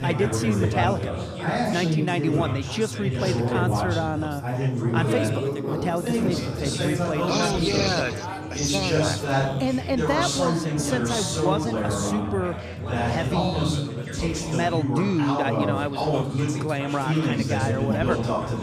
I did see Metallica, 1991. They just replayed the concert on uh, on Facebook, Metallica's Facebook page replayed the. Oh yeah, I saw that. And and that was since I wasn't a super heavy metal dude. I you know I was more glam rock kind of guy or whatever.